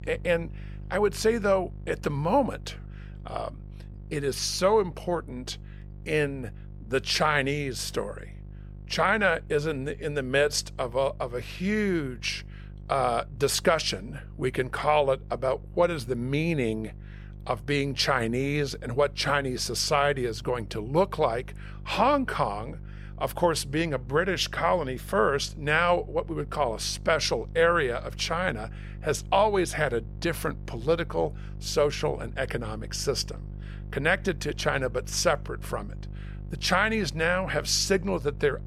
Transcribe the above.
A- and I would say, though, at the moment, um, it is so important in the Chinese story. China is in the, in the midst of a, of a huge uh, discussion, we can call it, about what is the meaning of being Chinese and what Chinese society is going to look like. Hong Kong, of course, being a British colony first, now what we would call a special area of China, has always had a different political, social, and economic system connected to China but separate from it the chinese now have signaled that they're